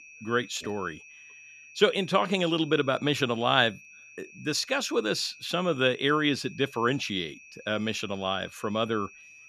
great story! Yep. So, in talking a little bit about Mission Alive, discuss with us some of the areas that differentiate uh, Mission Alive from other.